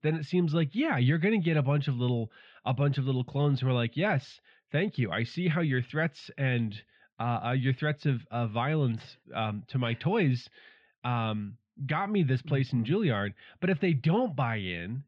then it seems like yeah, you're going to get a bunch of little a bunch of little clones who are like, yes, thank you. I see how your threats and uh, uh, your threats of uh, violence um, to my toys um, got me this place in Juilliard. But if they don't buy in.